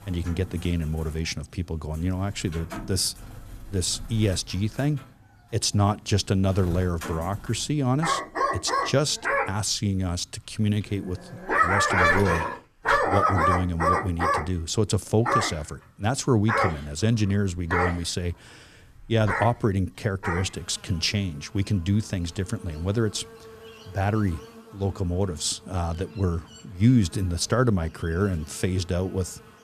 and you can get the gain in motivation of people going. You know, actually, the, this this ESG thing, it's not just another layer of bureaucracy on us. It's just asking us to communicate with the rest of the world what we're doing and what we need to do. So it's a focus effort. And that's where we come in as engineers. We go and we say, yeah, the operating characteristics can change. We can do things differently, and whether it's battery locomotives uh, that we're used in the start of my career and phased out with